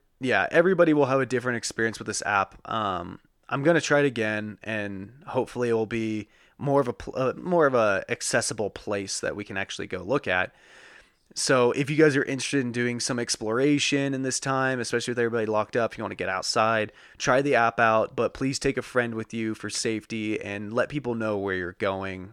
yeah, everybody will have a different experience with this app. Um I'm going to try it again and hopefully it will be more of a uh, more of a accessible place that we can actually go look at. So, if you guys are interested in doing some exploration in this time, especially with everybody locked up, if you want to get outside. Try the app out, but please take a friend with you for safety and let people know where you're going.